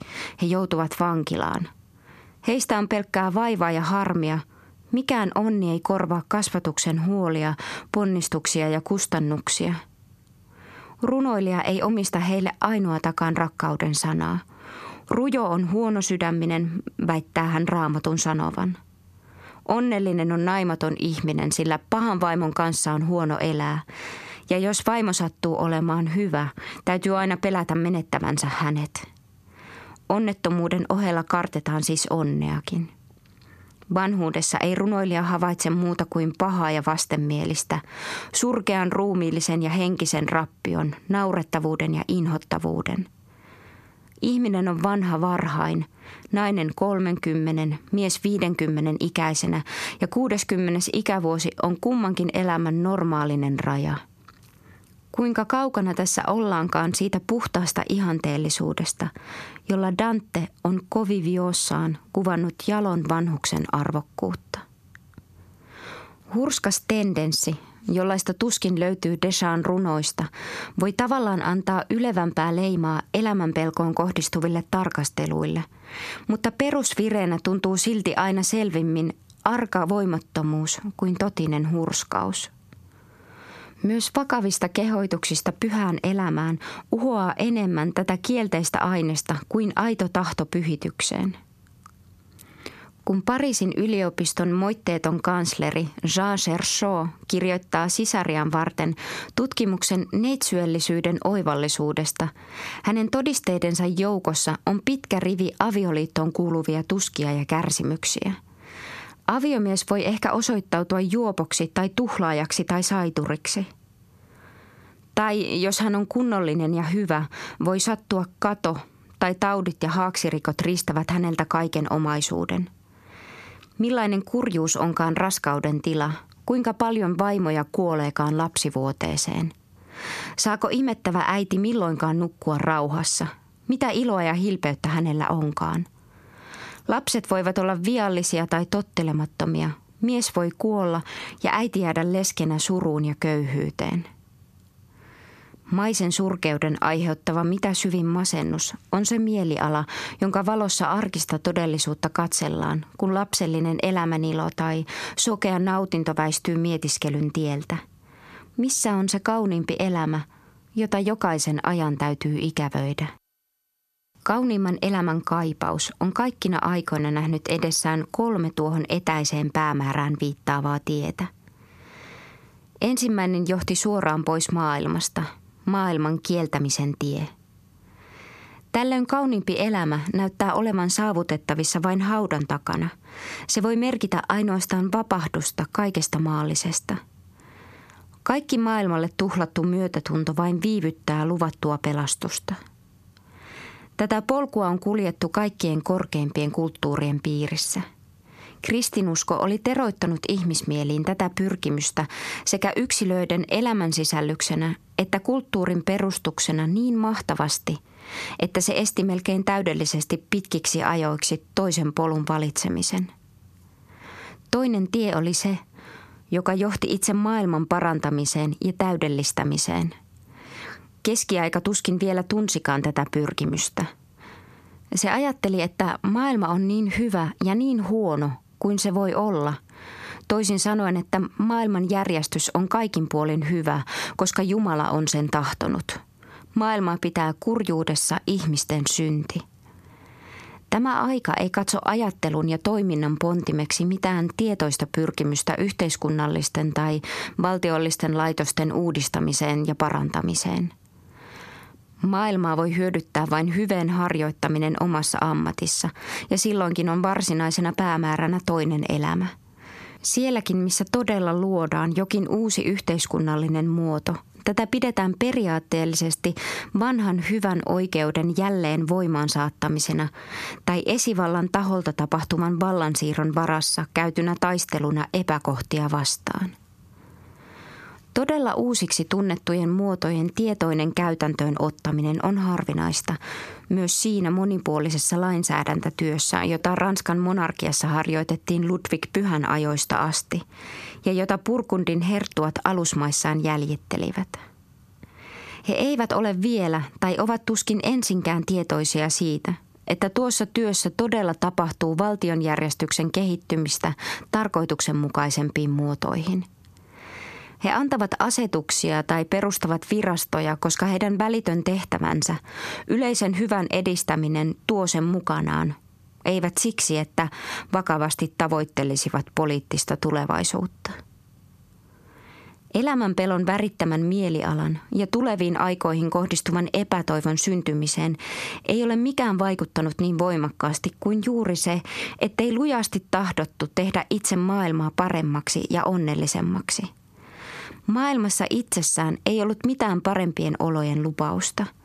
He joutuvat vankilaan. Heistä on pelkkää vaivaa ja harmia, Mikään onni ei korvaa kasvatuksen huolia, ponnistuksia ja kustannuksia. Runoilija ei omista heille ainoatakaan rakkauden sanaa. Rujo on huono sydäminen, väittää hän raamatun sanovan. Onnellinen on naimaton ihminen, sillä pahan vaimon kanssa on huono elää. Ja jos vaimo sattuu olemaan hyvä, täytyy aina pelätä menettävänsä hänet. Onnettomuuden ohella kartetaan siis onneakin. Vanhuudessa ei runoilija havaitse muuta kuin pahaa ja vastenmielistä, surkean ruumiillisen ja henkisen rappion, naurettavuuden ja inhottavuuden. Ihminen on vanha varhain, nainen 30, mies 50-ikäisenä, ja 60-ikävuosi on kummankin elämän normaalinen raja. Kuinka kaukana tässä ollaankaan siitä puhtaasta ihanteellisuudesta? jolla Dante on koviviossaan kuvannut jalon vanhuksen arvokkuutta. Hurskas tendenssi, jollaista tuskin löytyy Deshaan runoista, voi tavallaan antaa ylevämpää leimaa elämänpelkoon kohdistuville tarkasteluille, mutta perusvireenä tuntuu silti aina selvimmin arka voimattomuus kuin totinen hurskaus. Myös vakavista kehoituksista pyhään elämään uhoaa enemmän tätä kielteistä aineesta kuin aito tahto pyhitykseen. Kun Pariisin yliopiston moitteeton kansleri Jean Cherchot kirjoittaa sisarian varten tutkimuksen neitsyöllisyyden oivallisuudesta, hänen todisteidensa joukossa on pitkä rivi avioliittoon kuuluvia tuskia ja kärsimyksiä. Aviomies voi ehkä osoittautua juopoksi tai tuhlaajaksi tai saituriksi. Tai jos hän on kunnollinen ja hyvä, voi sattua kato tai taudit ja haaksirikot ristävät häneltä kaiken omaisuuden. Millainen kurjuus onkaan raskauden tila? Kuinka paljon vaimoja kuoleekaan lapsivuoteeseen? Saako imettävä äiti milloinkaan nukkua rauhassa? Mitä iloa ja hilpeyttä hänellä onkaan? Lapset voivat olla viallisia tai tottelemattomia, mies voi kuolla ja äiti jäädä leskenä suruun ja köyhyyteen. Maisen surkeuden aiheuttava mitä syvin masennus on se mieliala, jonka valossa arkista todellisuutta katsellaan, kun lapsellinen elämänilo tai sokea nautinto väistyy mietiskelyn tieltä. Missä on se kauniimpi elämä, jota jokaisen ajan täytyy ikävöidä? Kauniimman elämän kaipaus on kaikkina aikoina nähnyt edessään kolme tuohon etäiseen päämäärään viittaavaa tietä. Ensimmäinen johti suoraan pois maailmasta, maailman kieltämisen tie. Tällöin kauniimpi elämä näyttää olevan saavutettavissa vain haudan takana. Se voi merkitä ainoastaan vapahdusta kaikesta maallisesta. Kaikki maailmalle tuhlattu myötätunto vain viivyttää luvattua pelastusta. Tätä polkua on kuljettu kaikkien korkeimpien kulttuurien piirissä. Kristinusko oli teroittanut ihmismieliin tätä pyrkimystä, sekä yksilöiden elämän sisällyksenä että kulttuurin perustuksena niin mahtavasti, että se esti melkein täydellisesti pitkiksi ajoiksi toisen polun valitsemisen. Toinen tie oli se, joka johti itse maailman parantamiseen ja täydellistämiseen. Keskiaika tuskin vielä tunsikaan tätä pyrkimystä. Se ajatteli, että maailma on niin hyvä ja niin huono kuin se voi olla. Toisin sanoen, että maailman järjestys on kaikin puolin hyvä, koska Jumala on sen tahtonut. Maailma pitää kurjuudessa ihmisten synti. Tämä aika ei katso ajattelun ja toiminnan pontimeksi mitään tietoista pyrkimystä yhteiskunnallisten tai valtiollisten laitosten uudistamiseen ja parantamiseen. Maailmaa voi hyödyttää vain hyvän harjoittaminen omassa ammatissa ja silloinkin on varsinaisena päämääränä toinen elämä. Sielläkin, missä todella luodaan jokin uusi yhteiskunnallinen muoto, tätä pidetään periaatteellisesti vanhan hyvän oikeuden jälleen voimaan saattamisena tai esivallan taholta tapahtuman vallansiirron varassa käytynä taisteluna epäkohtia vastaan. Todella uusiksi tunnettujen muotojen tietoinen käytäntöön ottaminen on harvinaista, myös siinä monipuolisessa lainsäädäntötyössä, jota Ranskan monarkiassa harjoitettiin Ludwig Pyhän ajoista asti, ja jota Purkundin hertuat alusmaissaan jäljittelivät. He eivät ole vielä tai ovat tuskin ensinkään tietoisia siitä, että tuossa työssä todella tapahtuu valtionjärjestyksen kehittymistä tarkoituksenmukaisempiin muotoihin. He antavat asetuksia tai perustavat virastoja, koska heidän välitön tehtävänsä yleisen hyvän edistäminen tuo sen mukanaan, eivät siksi, että vakavasti tavoittelisivat poliittista tulevaisuutta. Elämänpelon värittämän mielialan ja tuleviin aikoihin kohdistuvan epätoivon syntymiseen ei ole mikään vaikuttanut niin voimakkaasti kuin juuri se, ettei lujasti tahdottu tehdä itse maailmaa paremmaksi ja onnellisemmaksi. Maailmassa itsessään ei ollut mitään parempien olojen lupausta.